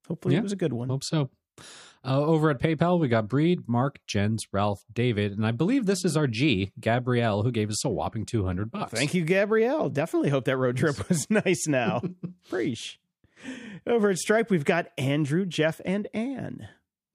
Hopefully yeah, it was a good one. Hope so. Uh, over at PayPal, we got Breed, Mark, Jens, Ralph, David, and I believe this is our G, Gabrielle, who gave us a whopping two hundred bucks. Thank you, Gabrielle. Definitely hope that road trip was nice. Now, preach. over at stripe we've got andrew jeff and anne